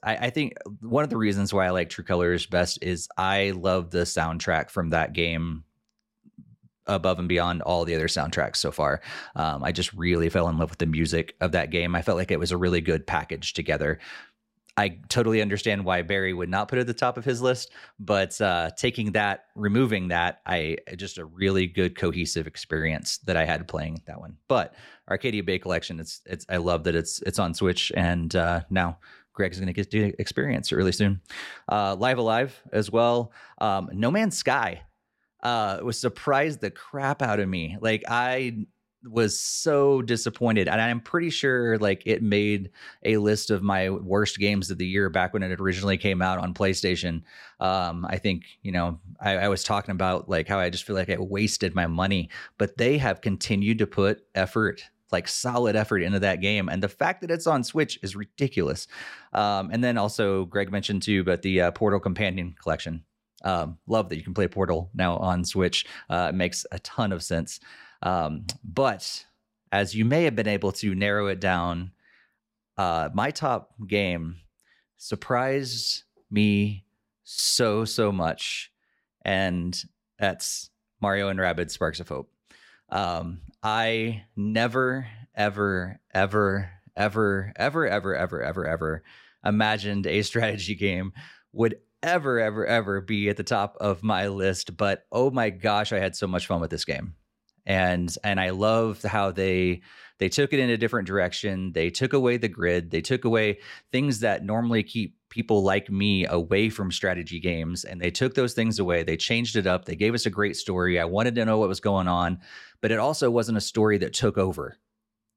I, I think one of the reasons why i like true colors best is i love the soundtrack from that game above and beyond all the other soundtracks so far um, i just really fell in love with the music of that game i felt like it was a really good package together i totally understand why barry would not put it at the top of his list but uh, taking that removing that i just a really good cohesive experience that i had playing that one but arcadia bay collection it's it's i love that it's it's on switch and uh, now greg's going to get to experience it really soon uh, live alive as well um, no Man's sky uh, it was surprised the crap out of me. Like, I was so disappointed. And I'm pretty sure, like, it made a list of my worst games of the year back when it originally came out on PlayStation. Um, I think, you know, I, I was talking about, like, how I just feel like I wasted my money. But they have continued to put effort, like, solid effort into that game. And the fact that it's on Switch is ridiculous. Um, and then also, Greg mentioned too, but the uh, Portal Companion collection. Um, love that you can play Portal now on Switch. Uh, it makes a ton of sense. Um, but as you may have been able to narrow it down, uh, my top game surprised me so, so much. And that's Mario and Rabbids Sparks of Hope. Um, I never, ever, ever, ever, ever, ever, ever, ever, ever imagined a strategy game would ever ever ever ever be at the top of my list but oh my gosh i had so much fun with this game and and i love how they they took it in a different direction they took away the grid they took away things that normally keep people like me away from strategy games and they took those things away they changed it up they gave us a great story i wanted to know what was going on but it also wasn't a story that took over